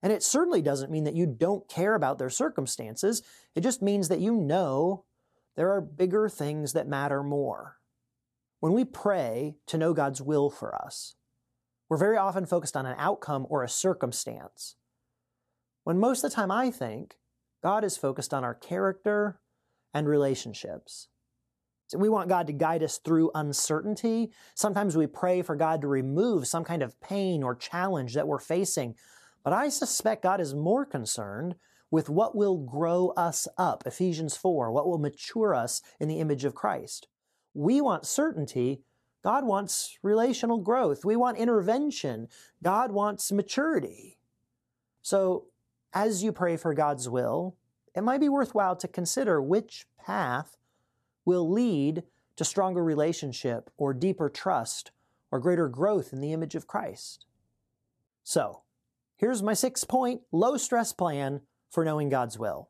And it certainly doesn't mean that you don't care about their circumstances. It just means that you know there are bigger things that matter more. When we pray to know God's will for us, we're very often focused on an outcome or a circumstance. When most of the time I think God is focused on our character and relationships. We want God to guide us through uncertainty. Sometimes we pray for God to remove some kind of pain or challenge that we're facing. But I suspect God is more concerned with what will grow us up. Ephesians 4, what will mature us in the image of Christ? We want certainty. God wants relational growth. We want intervention. God wants maturity. So, as you pray for God's will, it might be worthwhile to consider which path. Will lead to stronger relationship or deeper trust or greater growth in the image of Christ. So, here's my six point low stress plan for knowing God's will.